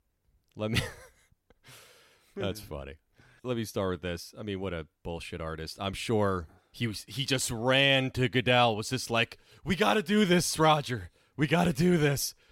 Let me. That's funny. Let me start with this. I mean, what a bullshit artist! I'm sure he was- he just ran to Goodell, was just like, "We gotta do this, Roger. We gotta do this."